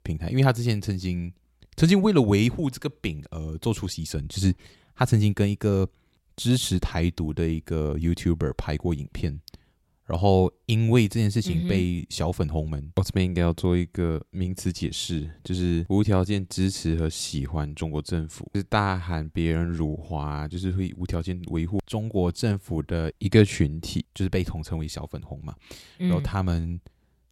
平台，因为他之前曾经曾经为了维护这个饼而做出牺牲，就是他曾经跟一个支持台独的一个 YouTuber 拍过影片。然后因为这件事情被小粉红们，我、嗯、这边应该要做一个名词解释，就是无条件支持和喜欢中国政府，就是大喊别人辱华，就是会无条件维护中国政府的一个群体，就是被统称为小粉红嘛、嗯。然后他们